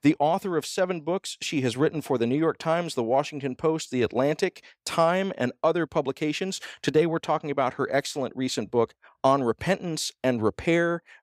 The author of seven books she has written for the New York Times, the Washington Post, the Atlantic, Time, and other publications. Today we're talking about her excellent recent book, On Repentance and Repair